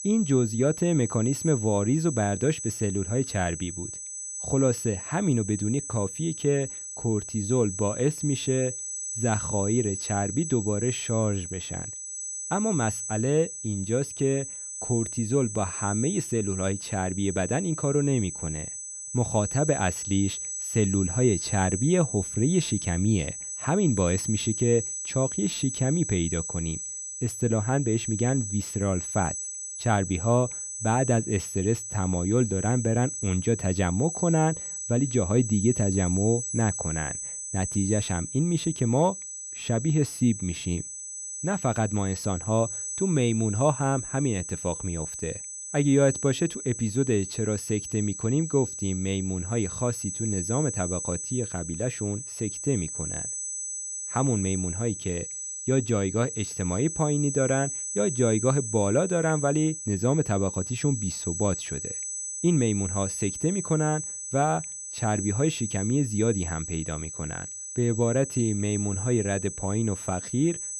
این جزئیات مکانیسم واریز و برداشت به سلول های چربی بود. خلاصه همینو بدونی کافیه که کورتیزول باعث میشه ذخایر چربی دوباره شارژ بشن. اما مسئله اینجاست که کورتیزول با همه سلول های چربی بدن این کارو نمیکنه. مخاطب اصلیش سلول های چربی حفره شکمیه. همین باعث میشه که چاقی شکمی پیدا کنیم. اصطلاحاً بهش میگن ویسرال فت. چربی ها بعد از استرس تمایل دارن برن اونجا تجمع کنن ولی جاهای دیگه تجمع نکنن نتیجهش هم این میشه که ما شبیه سیب میشیم نه فقط ما انسان ها تو میمون ها هم همین اتفاق میافته. اگه یادت باشه تو اپیزود چرا سکته میکنیم گفتیم میمون های خاصی تو نظام طبقاتی قبیلشون سکته میکنن همون میمون هایی که یا جایگاه اجتماعی پایینی دارن یا جایگاه بالا دارن ولی نظام طبقاتیشون بی شده. این میمون ها سکته می کنن و چربی های شکمی زیادی هم پیدا می کنن. به عبارتی میمون های رد پایین و فقیر